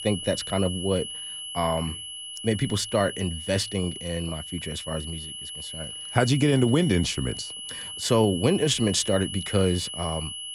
think that's kind of what um, made people start investing in my future as far as music is concerned. How'd you get into wind instruments? So wind instruments started because um,